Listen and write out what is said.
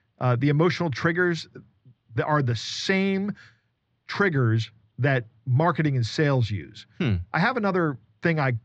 the emotional triggers that are the same. Triggers that marketing and sales use. Hmm. I have another thing I